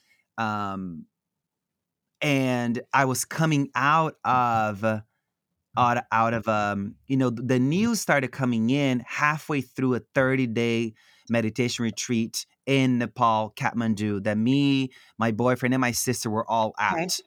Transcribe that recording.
um, and I was coming out of out, out of um you know the news started coming in halfway through a 30 day meditation retreat in Nepal Kathmandu that me my boyfriend and my sister were all at all right.